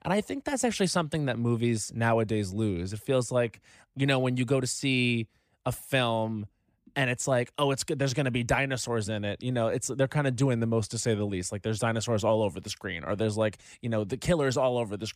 and i think that's actually something that movies nowadays lose it feels like you know when you go to see a film and it's like oh it's good. there's going to be dinosaurs in it you know it's, they're kind of doing the most to say the least like there's dinosaurs all over the screen or there's like you know the killers all over the